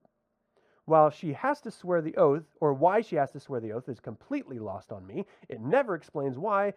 While she has to swear the oath or why she has to swear the oath is completely lost on me. It never explains why,